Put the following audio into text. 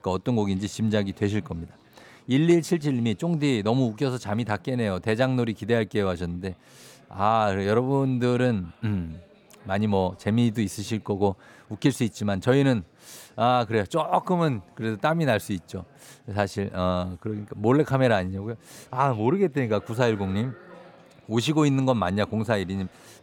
어떤 곡인지 짐작이 되실 겁니다. 1177님이 쫑디 너무 웃겨서 잠이 다 깨네요. 대장놀이 기대할게요 하셨는데. 아, 여러분들은 많이 뭐 재미도 있으실 거고 웃길 수 있지만 저희는 아, 그래요. 조금은 그래도 땀이 날수 있죠. 사실, 어, 그러니까 몰래카메라 아니냐고요. 아, 모르겠다니까. 9410님. 오시고 있는 건 맞냐, 공사 일이님